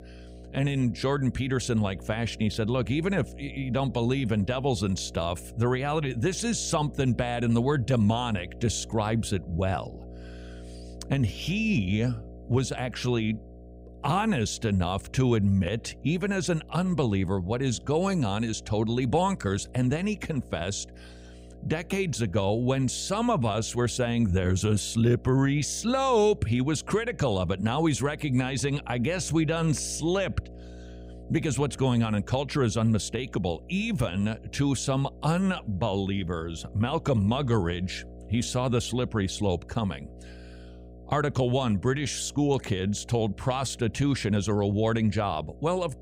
and in jordan peterson like fashion he said look even if you don't believe in devils and stuff the reality this is something bad and the word demonic describes it well and he was actually honest enough to admit even as an unbeliever what is going on is totally bonkers and then he confessed Decades ago, when some of us were saying there's a slippery slope, he was critical of it. Now he's recognizing, I guess we done slipped because what's going on in culture is unmistakable, even to some unbelievers. Malcolm Muggeridge, he saw the slippery slope coming. Article one British school kids told prostitution is a rewarding job. Well, of